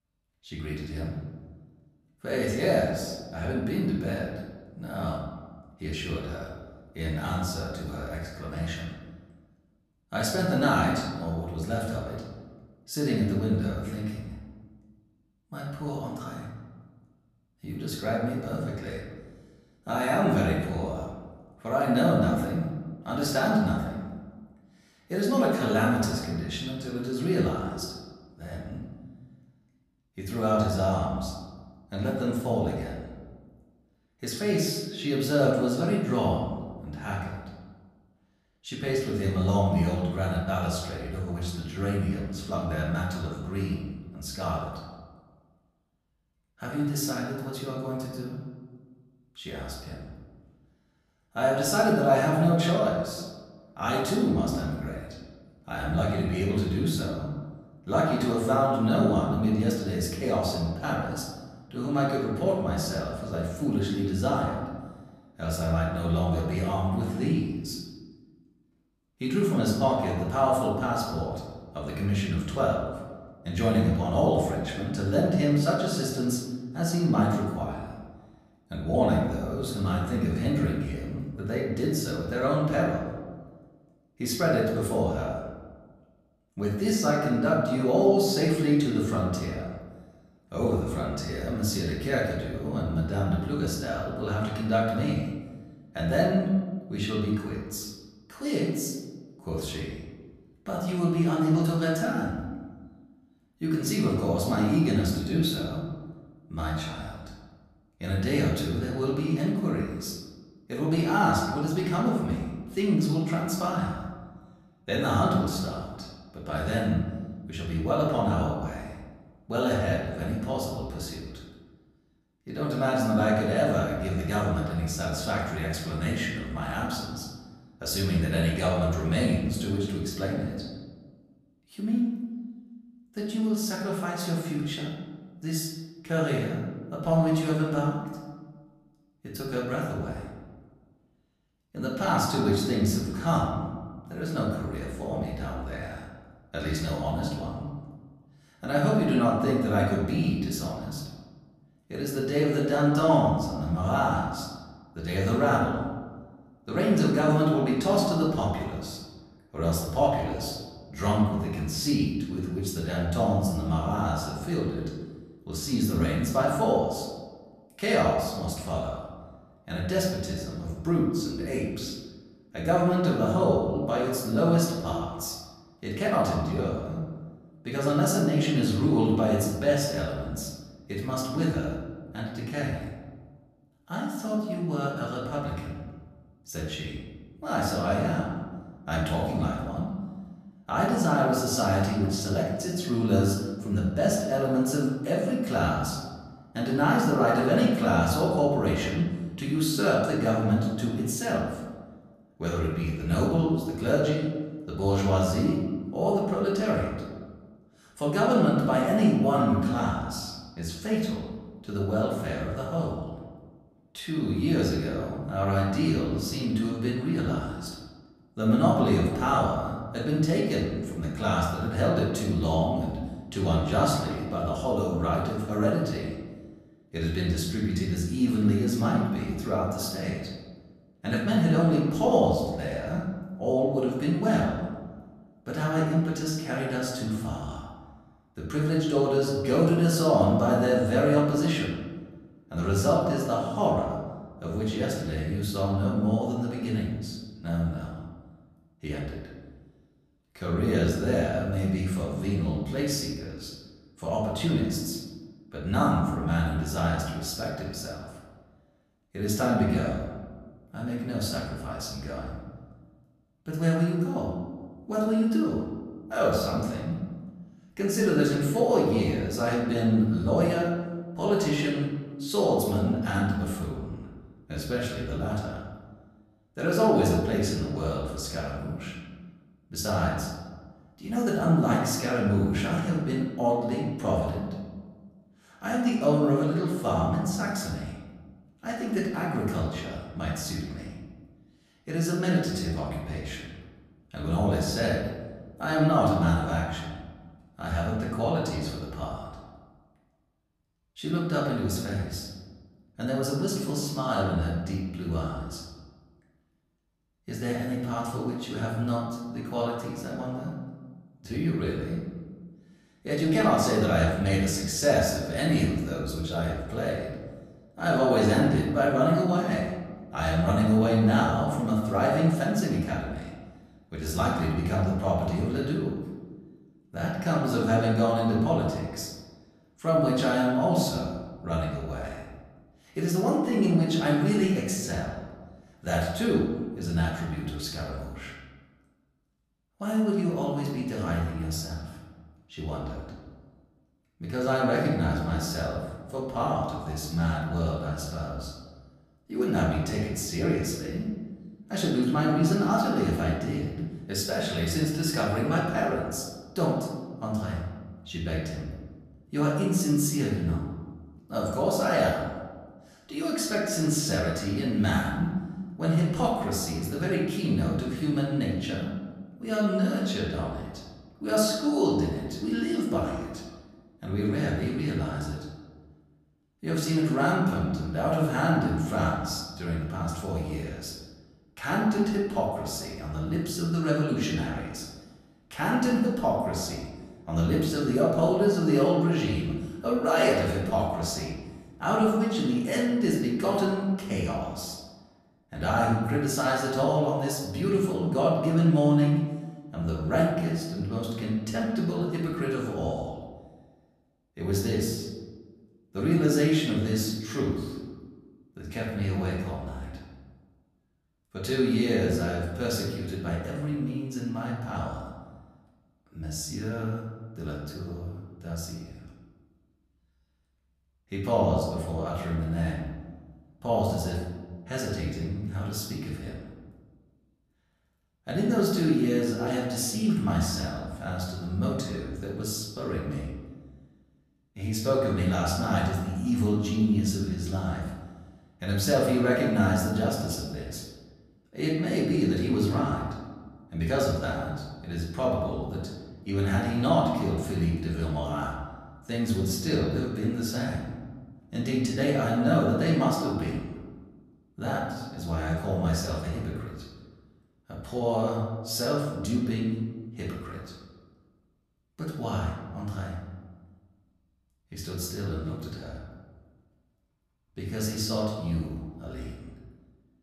she greeted him. Faith, yes. I haven't been to bed. No, he assured her, in answer to her exclamation. I spent the night, or what was left of it, sitting at the window, thinking. My poor Andre. You describe me perfectly. I am very poor, for I know nothing, understand nothing. It is not a calamitous condition until it is realized. Then. He threw out his arms and let them fall again. His face, she observed, was very drawn and haggard. She paced with him along the old granite balustrade over which the geraniums flung their mantle of green and scarlet. Have you decided what you are going to do? she asked him. I have decided that I have no choice. I too must emigrate. I am lucky to be able to do so, lucky to have found no one amid yesterday's chaos in Paris to whom I could report myself as I foolishly desired, else I might no longer be armed with these. He drew from his pocket the powerful passport of the Commission of twelve, enjoining upon all Frenchmen to lend him such assistance as he might require, and warning those who might think of hindering him that they did so at their own peril. He spread it before her. With this I conduct you all safely to the frontier. Over the frontier, Monsieur de Kercadou and Madame de Plougastel will have to conduct me, and then we shall be quits. Quits? Quoth she, But you will be unable to return. You conceive, of course, my eagerness to do so. My child, in a day or two there will be enquiries. It will be asked what has become of me. Things will transpire. Then the hunt will start, but by then we shall be well upon our way, well ahead of any possible pursuit. You don't imagine that I could ever give the government any satisfactory explanation of my absence. Assuming that any government remains to which to explain it, you mean that you will sacrifice your future, this career upon which you have embarked? It took her breath away. In the past to which things have come, there is no career for me down there, at least no honest one. And I hope you do not think that I could be dishonest. It is the day of the Dantons and the Marats, the day of the rabble the reins of government will be tossed to the populace or else the populace drunk with the conceit with which the dantons and the marats have filled it will seize the reins by force chaos must follow and a despotism of brutes and apes a government of the whole by its lowest parts. it cannot endure because unless a nation is ruled by its best elements it must wither and decay i thought you were a republican. Said she. Why, so I am. I am talking like one. I desire a society which selects its rulers from the best elements of every class, and denies the right of any class or corporation to usurp the government to itself, whether it be the nobles, the clergy, the bourgeoisie, or the proletariat. For government by any one class is fatal to the welfare of the whole. Two years ago, our ideal seemed to have been realized. The monopoly of power had been taken from the class that had held it too long and too unjustly by the hollow right of heredity. It had been distributed as evenly as might be throughout the state, and if men had only paused there, all would have been well. But our impetus carried us too far. The privileged orders goaded us on by their very opposition. And the result is the horror of which yesterday you saw no more than the beginnings. No, no, he ended. Careers there may be for venal place seekers, for opportunists, but none for a man who desires to respect himself. It is time to go. I make no sacrifice in going. But where will you go? What will you do? Oh, something. Consider that in four years I have been lawyer, politician, Swordsman and buffoon, especially the latter. There is always a place in the world for scaramouche. Besides, do you know that unlike scaramouche, I have been oddly provident? I am the owner of a little farm in Saxony. I think that agriculture might suit me. It is a meditative occupation, and when all is said, I am not a man of action. I haven't the qualities for the part. She looked up into his face, and there was a wistful smile in her deep blue eyes. Is there any part for which you have not the qualities, I wonder? Do you really? Yet you cannot say that I have made a success of any of those which I have played. I have always ended by running away. I am running away now from a thriving fencing academy, which is likely to become the property of Le Duc. That comes of having gone into politics. From which I am also running away. It is the one thing in which I really excel. That, too, is an attribute of Scaramouche. Why will you always be deriding yourself? she wondered. Because I recognize myself for part of this mad world, I suppose. You wouldn't have me take it seriously. I should lose my reason utterly if I did, especially since discovering my parents. Don't, Andre, she begged him. You are insincere, you know. Of course I am. Do you expect sincerity in man when hypocrisy is the very keynote of human nature? We are nurtured on it, we are schooled in it, we live by it, and we rarely realize it. You have seen it rampant and out of hand in France during the past four years. Cant and hypocrisy on the lips of the revolutionaries, cant and hypocrisy. On the lips of the upholders of the old regime, a riot of hypocrisy, out of which in the end is begotten chaos. And I, who criticize it all on this beautiful, God given morning, am the rankest and most contemptible hypocrite of all. It was this, the realization of this truth, that kept me awake all night. For two years I have persecuted by every means in my power, Monsieur. De la Tour d'Azir. He paused before uttering the name, paused as if hesitating how to speak of him. And in those two years I have deceived myself as to the motive that was spurring me. He spoke of me last night as the evil genius of his life, and himself he recognized the justice of this. It may be that he was right, and because of that it is probable that. Even had he not killed Philippe de Villemorin, things would still have been the same. Indeed, today I know that they must have been. That is why I call myself a hypocrite. A poor, self duping hypocrite. But why, Andre? He stood still and looked at her. Because he sought you, Aline.